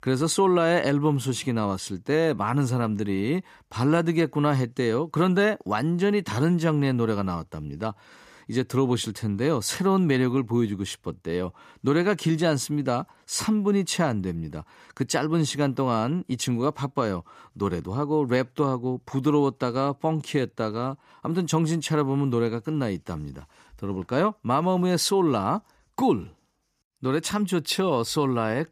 그래서 솔라의 앨범 소식이 나왔을 때 많은 사람들이 발라드겠구나 했대요. 그런데 완전히 다른 장르의 노래가 나왔답니다. 이제 들어보실 텐데요. 새로운 매력을 보여주고 싶었대요. 노래가 길지 않습니다. 3분이 채안 됩니다. 그 짧은 시간 동안 이 친구가 바빠요. 노래도 하고, 랩도 하고, 부드러웠다가, 펑키했다가, 아무튼 정신 차려보면 노래가 끝나 있답니다. 들어볼까요? 마마무의 솔라, 꿀. 노래 참 좋죠? 솔라의